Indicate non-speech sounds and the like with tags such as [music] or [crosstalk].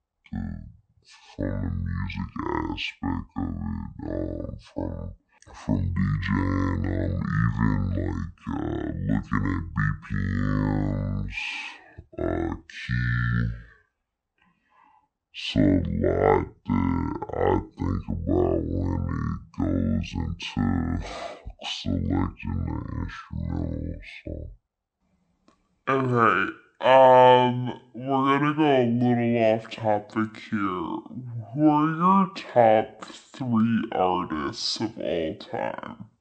the from the music aspect of it um, from from DJ and um even like uh looking at BPMs uh key so a lot that I think about when it goes into [laughs] selecting the instrumental song. Okay. Um we're going to go a little off topic here. Who are your top 3 artists of all time?